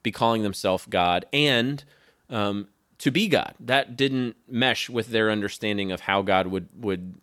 be calling themselves God and um, to be God. That didn't mesh with their understanding of how God would, would